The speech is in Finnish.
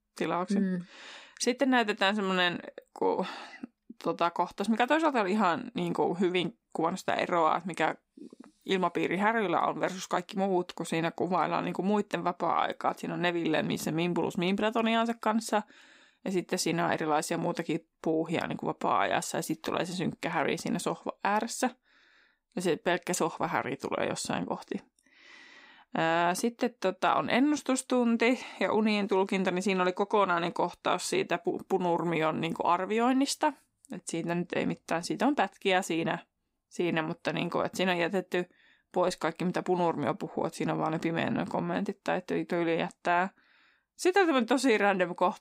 tilaukset. Mm. Sitten näytetään semmoinen, kun Tuota, kohtaus, mikä toisaalta oli ihan niinku, hyvin kuvannut sitä eroa, että mikä ilmapiiri Härillä on versus kaikki muut, kun siinä kuvaillaan niinku, muiden vapaa-aikaa. siinä on Neville, missä Mimbulus se kanssa ja sitten siinä on erilaisia muutakin puuhia niinku, vapaa-ajassa ja sitten tulee se synkkä häri siinä sohva ääressä ja se pelkkä sohva häri tulee jossain kohti. Ää, sitten tota, on ennustustunti ja unien tulkinta, niin siinä oli kokonainen kohtaus siitä punurmion niinku, arvioinnista. Siitä, nyt ei siitä on pätkiä siinä, siinä mutta niin kun, et siinä on jätetty pois kaikki, mitä punurmio puhuu, että siinä on vain ne pimeän kommentit tai että jättää. Sitten on tämmöinen tosi random